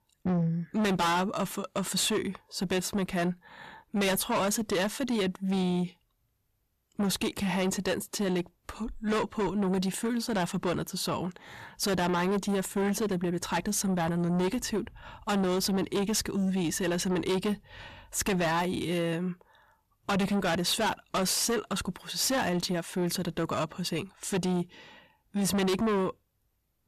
men bare at, for, at forsøge så bedst man kan. Men jeg tror også, at det er fordi, at vi måske kan have en tendens til at lægge på, låg på nogle af de følelser, der er forbundet til sorgen. Så der er mange af de her følelser, der bliver betragtet som værende noget negativt og noget, som man ikke skal udvise eller som man ikke skal være i øh, og det kan gøre det svært også selv at skulle processere alle de her følelser, der dukker op på en. Fordi hvis man ikke må